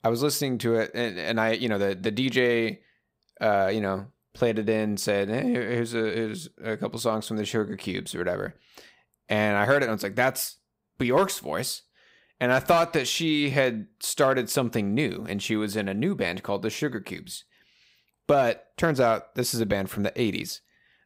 I was listening to it and and I, you know, the the DJ, uh, you know, played it in, said, Hey, here's a a couple songs from the Sugar Cubes or whatever. And I heard it and I was like, That's Bjork's voice. And I thought that she had started something new and she was in a new band called the Sugar Cubes. But turns out this is a band from the 80s.